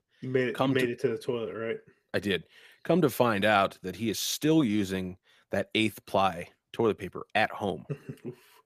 you made, it, come you made to, it to the toilet, right? I did. Come to find out that he is still using that eighth ply toilet paper at home.